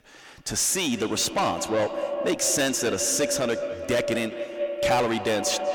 to see the response. Well, it makes sense that a 600 decadent calorie-dense